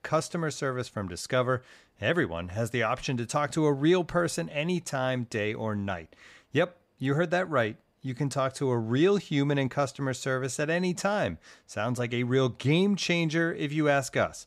customer service from Discover, everyone has the option to talk to a real person anytime, day or night. Yep, you heard that right. You can talk to a real human in customer service at any time. Sounds like a real game changer if you ask us.